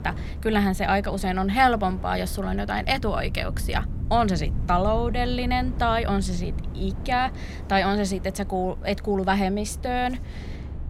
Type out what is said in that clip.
kyllähän se aika usein on helpompaa, jos sulla on jotain etuoikeuksia. On se sitten taloudellinen tai on se sitten ikä tai on se sitten, että et kuulu vähemmistöön.